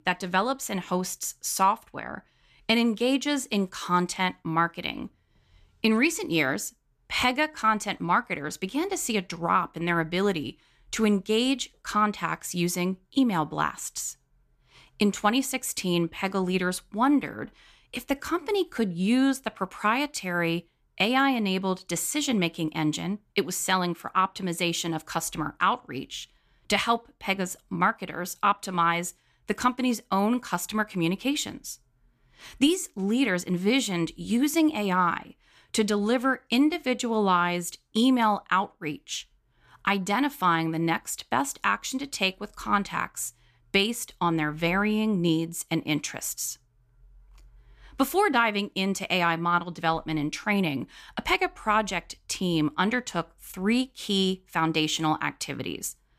that develops and hosts software and engages in content marketing. In recent years, Pega content marketers began to see a drop in their ability. To engage contacts using email blasts. In 2016, Pega leaders wondered if the company could use the proprietary AI enabled decision making engine it was selling for optimization of customer outreach to help Pega's marketers optimize the company's own customer communications. These leaders envisioned using AI to deliver individualized email outreach. Identifying the next best action to take with contacts based on their varying needs and interests. Before diving into AI model development and training, a PEGA project team undertook three key foundational activities.